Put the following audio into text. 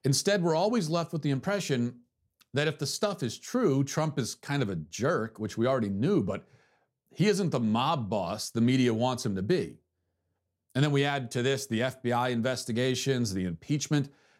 Instead, we're always left with the impression that if the stuff is true, Trump is kind of a jerk, which we already knew, but he isn't the mob boss the media wants him to be. And then we add to this the FBI investigations, the impeachment.